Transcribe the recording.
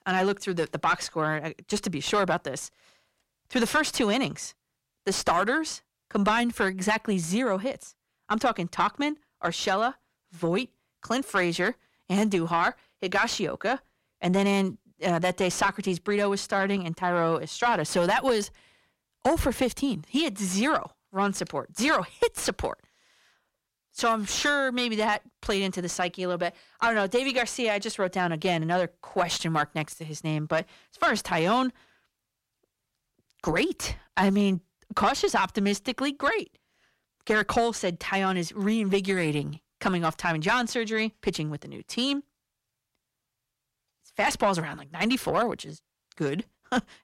And I looked through the, the box score, just to be sure about this. Through the first two innings, the starters combined for exactly zero hits. I'm talking Talkman, Arshella, Voit, Clint Frazier, and Duhar, Higashioka. And then in uh, that day, Socrates Brito was starting and Tyro Estrada. So that was 0 for 15. He had zero run support, zero hit support. So, I'm sure maybe that played into the psyche a little bit. I don't know. Davey Garcia, I just wrote down again another question mark next to his name. But as far as Tyone, great. I mean, cautious, optimistically great. Garrett Cole said Tyone is reinvigorating coming off time and John surgery, pitching with a new team. Fastball's around like 94, which is good